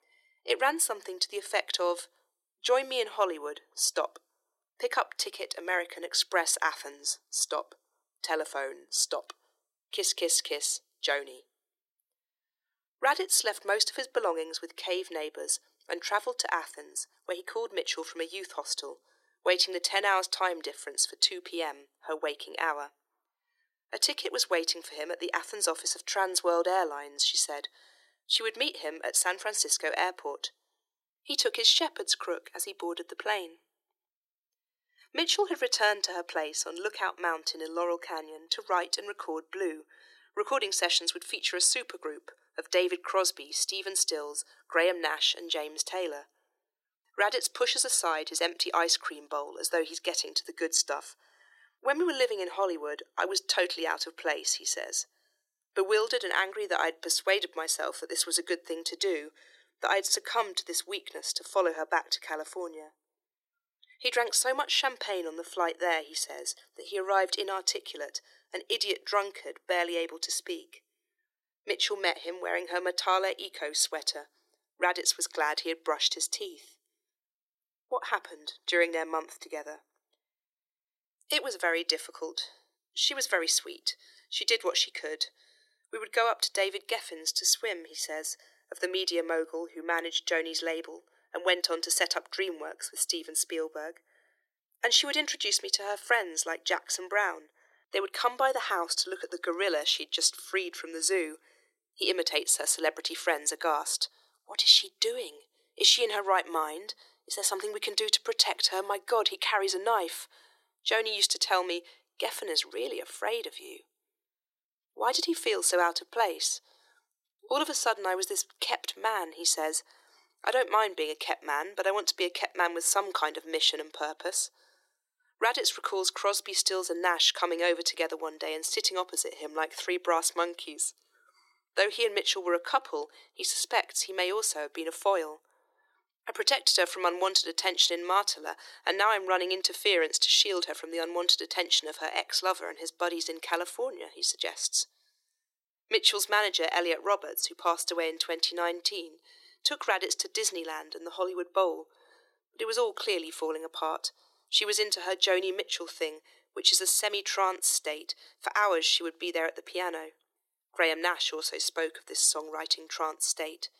It ran something to the effect of, "Join me in Hollywood." Stop. Pick up ticket American Express Athens. Stop. Telephone. Stop. Kiss, kiss, kiss. Joni. Raditz left most of his belongings with cave neighbors and traveled to Athens, where he called Mitchell from a youth hostel, waiting the ten hours' time difference for 2 p.m., her waking hour. A ticket was waiting for him at the Athens office of Trans World Airlines, she said. She would meet him at San Francisco Airport. He took his shepherd's crook as he boarded the plane. Mitchell had returned to her place on Lookout Mountain in Laurel Canyon to write and record blue. Recording sessions would feature a supergroup of David Crosby, Stephen Stills, Graham Nash, and James Taylor. Raditz pushes aside his empty ice cream bowl as though he's getting to the good stuff. When we were living in Hollywood, I was totally out of place, he says. Bewildered and angry that I'd persuaded myself that this was a good thing to do, that I'd succumbed to this weakness to follow her back to California. He drank so much champagne on the flight there, he says, that he arrived inarticulate, an idiot drunkard, barely able to speak. Mitchell met him wearing her Matala Eco sweater. Raditz was glad he had brushed his teeth. What happened during their month together? It was very difficult. She was very sweet. She did what she could. We would go up to David Geffen's to swim, he says, of the media mogul who managed Joni's label and went on to set up DreamWorks with Steven Spielberg. And she would introduce me to her friends like Jackson Brown. They would come by the house to look at the gorilla she'd just freed from the zoo. He imitates her celebrity friends aghast. What is she doing? Is she in her right mind? Is there something we can do to protect her? My God, he carries a knife. Joanie used to tell me, Geffen is really afraid of you. Why did he feel so out of place? All of a sudden I was this kept man, he says. I don't mind being a kept man, but I want to be a kept man with some kind of mission and purpose. Raditz recalls Crosby, Stills, and Nash coming over together one day and sitting opposite him like three brass monkeys. Though he and Mitchell were a couple, he suspects he may also have been a foil. I protected her from unwanted attention in Martilla, and now I'm running interference to shield her from the unwanted attention of her ex lover and his buddies in California, he suggests. Mitchell's manager, Elliot Roberts, who passed away in 2019, Took Raditz to Disneyland and the Hollywood Bowl. But it was all clearly falling apart. She was into her Joni Mitchell thing, which is a semi trance state. For hours, she would be there at the piano. Graham Nash also spoke of this songwriting trance state.